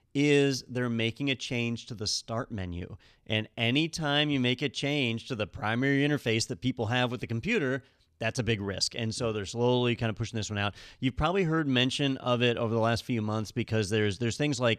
is they're making a change to the start menu. And anytime you make a change to the primary interface that people have with the computer, that's a big risk. And so they're slowly kind of pushing this one out. You've probably heard mention of it over the last few months because there's there's things